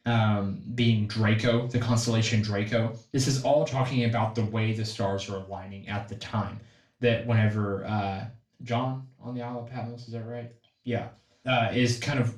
um, being Draco, the constellation Draco. This is all talking about the way the stars are aligning at the time. That whenever uh John on the Isle of Patmos, is that right? Yeah. Uh, is kind of